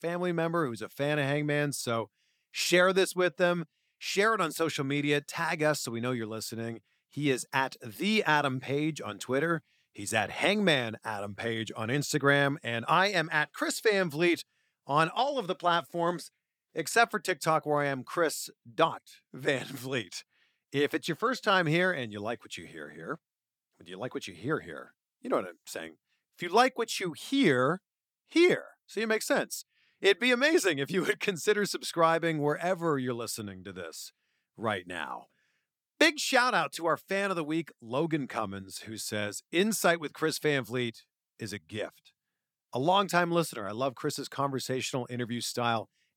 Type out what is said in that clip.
member who's a fan of Hangman. So share this with them. Share it on social media. Tag us so we know you're listening. He is at the Adam Page on Twitter. He's at Hangman Adam Page on Instagram and I am at Chris Van Vleet on all of the platforms, except for TikTok where I am Chris. van If it's your first time here and you like what you hear here, do you like what you hear here, you know what I'm saying? If you like what you hear, here. So it makes sense. It'd be amazing if you would consider subscribing wherever you're listening to this right now. Big shout out to our fan of the week, Logan Cummins, who says: insight with Chris Fanfleet is a gift. A longtime listener. I love Chris's conversational interview style